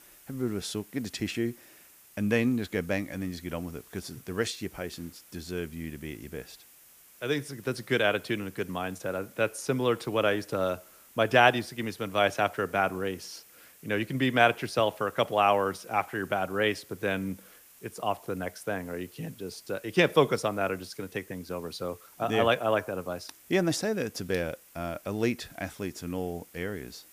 have a bit of a sook, get a tissue, and then just go bang, and then just get on with it because the rest of your patients deserve you to be at your best. I think that's a good attitude and a good mindset. That's similar to what I used to. My dad used to give me some advice after a bad race. You know, you can be mad at yourself for a couple hours after your bad race, but then it's off to the next thing or you can't just uh, you can't focus on that Or just going to take things over so uh, yeah. I, I like I like that advice yeah and they say that it's about uh, elite athletes in all areas